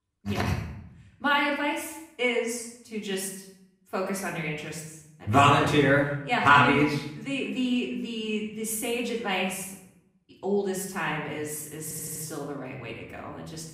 Yeah. my advice is to just focus on your interests. I and mean, Volunteer. As, yeah. Hobbies. I mean, the the the the sage advice. Oldest time is is still the right way to go. It's just